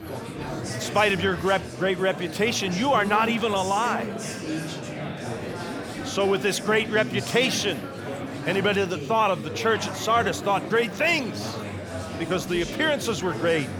In spite of your great reputation, you are not even alive. And so, with this great reputation, anybody that thought of the church at Sardis thought great things because the appearances were great.